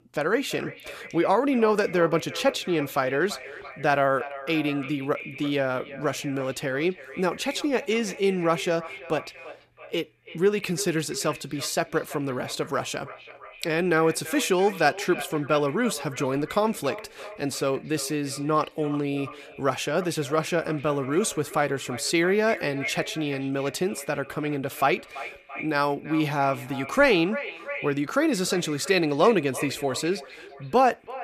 Federation. We already know that there are a bunch of Chechnyan fighters that are aiding the, the uh, Russian military. Now, Chechnya is in Russia, but it really considers itself to be separate from the rest of Russia and now it's official that troops from Belarus have joined the conflict and so this is not only Russia this is Russia and Belarus with fighters from Syria and Chechenian militants that are coming into fight now we have the Ukraine where the Ukraine is essentially standing alone against these forces but